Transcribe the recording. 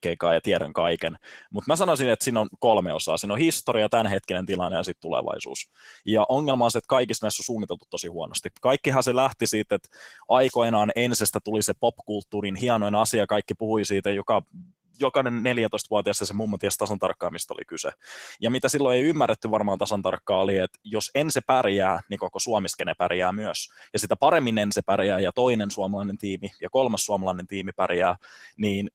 ja tiedän kaiken, mutta mä sanoisin, että siinä on kolme osaa. Siinä on historia, tämänhetkinen tilanne ja sitten tulevaisuus. Ja ongelma on se, että kaikissa näissä on suunniteltu tosi huonosti. Kaikkihan se lähti siitä, että aikoinaan ensestä tuli se popkulttuurin hienoin asia, kaikki puhui siitä, joka jokainen 14-vuotias ja se muun muassa tasan oli kyse. Ja mitä silloin ei ymmärretty varmaan tasan tarkkaan oli, että jos en se pärjää, niin koko Suomiskene pärjää myös. Ja sitä paremmin en se pärjää ja toinen suomalainen tiimi ja kolmas suomalainen tiimi pärjää, niin